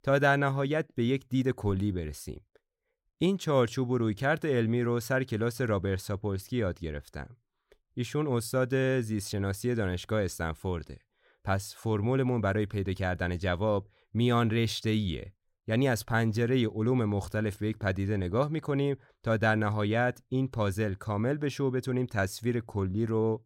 تا در نهایت به یک دید کلی برسیم این چارچوب و رویکرد علمی رو سر کلاس رابر ساپولسکی یاد گرفتم ایشون استاد زیست شناسی دانشگاه استنفورده پس فرمولمون برای پیدا کردن جواب میان رشته ایه. یعنی از پنجره علوم مختلف به یک پدیده نگاه می کنیم تا در نهایت این پازل کامل بشه و بتونیم تصویر کلی رو